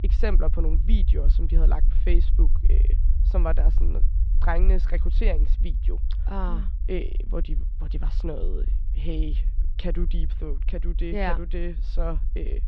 eksempler på nogle videoer, som de havde lagt på Facebook, øh, som var der sådan Drengenes rekrutteringsvideo, uh. øh, hvor de hvor det var sådan noget, hey, kan du deep thought? kan du det, kan yeah. du det, så